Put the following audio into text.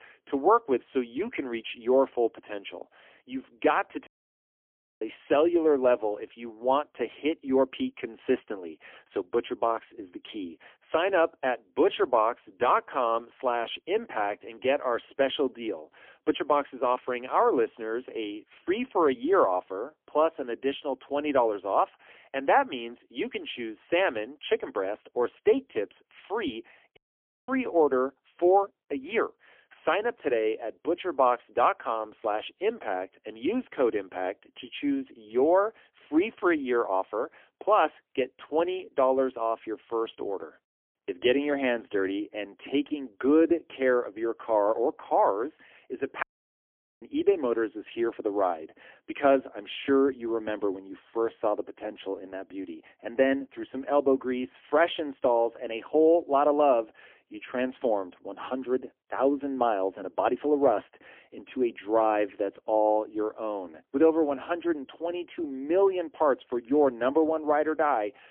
to work with, so you can reach your full potential. You've got to take a cellular level if you want to hit your peak consistently. So ButcherBox is the key. Sign up at butcherbox.com/impact and get our special deal. ButcherBox is off offering our listeners a free for a year offer plus an additional $20 off and that means you can choose salmon chicken breast or steak tips free every order for a year sign up today at butcherbox.com slash impact and use code impact to choose your free for a year offer plus get $20 off your first order if getting your hands dirty and taking good care of your car or cars is a passion then ebay motors is here for the ride because i'm sure you remember when you first saw the potential in that beauty and then through some elbow grease fresh installs and a whole lot of love you transformed 100 Thousand miles and a body full of rust into a drive that's all your own. With over 122 million parts for your number one ride or die,